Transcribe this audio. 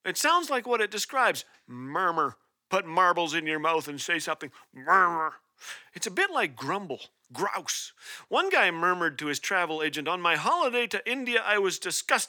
It sounds like what it describes murmur. Put marbles in your mouth and say something murmur. It's a bit like grumble, grouse. One guy murmured to his travel agent On my holiday to India, I was